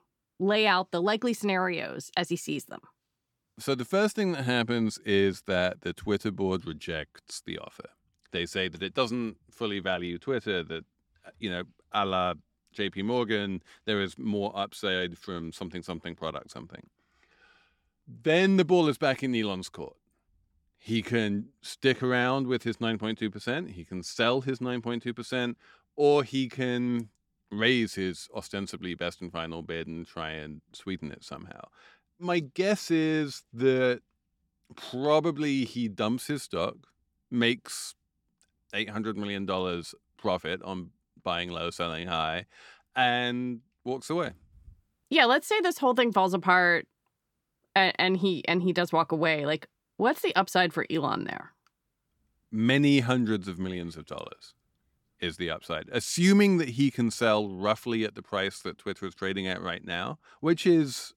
lay out the likely scenarios as he sees them. So the first thing that happens is that the Twitter board rejects the offer. They say that it doesn't fully value Twitter, that, you know, a la JP Morgan, there is more upside from something, something, product, something. Then the ball is back in Elon's court. He can stick around with his 9.2%, he can sell his 9.2%, or he can raise his ostensibly best and final bid and try and sweeten it somehow. My guess is that probably he dumps his stock, makes. Eight hundred million dollars profit on buying low, selling high, and walks away. Yeah, let's say this whole thing falls apart, and, and he and he does walk away. Like, what's the upside for Elon there? Many hundreds of millions of dollars is the upside, assuming that he can sell roughly at the price that Twitter is trading at right now, which is